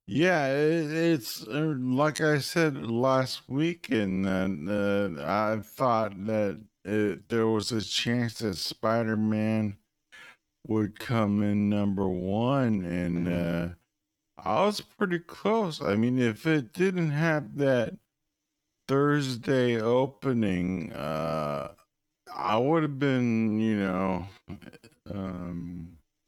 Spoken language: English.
Yeah, it, it's like I said last weekend, that uh, I thought that it, there was a chance that Spider Man would come in number one. And uh, I was pretty close. I mean, if it didn't have that. Thursday opening, uh, I would have been, you know, um,